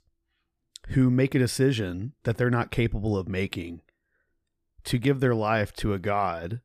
who make a decision that they're not capable of making to give their life to a god